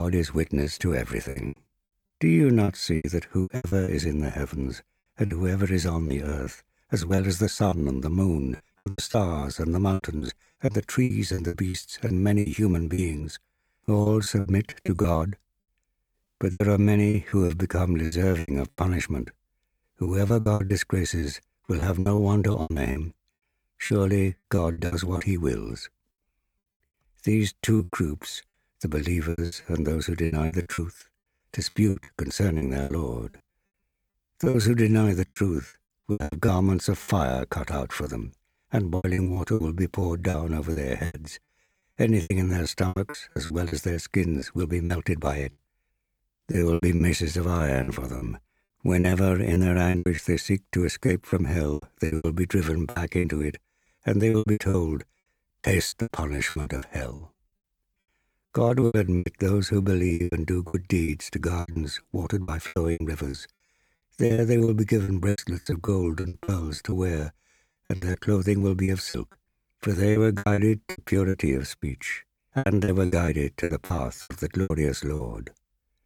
is witness to everything. Do you not see that whoever is in the heavens and whoever is on the earth as well as the sun and the moon and the stars and the mountains and the trees and the beasts and many human beings, all submit to God. But there are many who have become deserving of punishment. Whoever God disgraces will have no one to honour him. Surely God does what he wills. These two groups, the believers and those who deny the truth, dispute concerning their Lord. Those who deny the truth, Will have garments of fire cut out for them, and boiling water will be poured down over their heads. Anything in their stomachs, as well as their skins, will be melted by it. There will be masses of iron for them. Whenever in their anguish they seek to escape from hell, they will be driven back into it, and they will be told, Taste the punishment of hell. God will admit those who believe and do good deeds to gardens watered by flowing rivers there they will be given bracelets of gold and pearls to wear, and their clothing will be of silk, for they were guided to purity of speech and they were guided to the path of the glorious lord.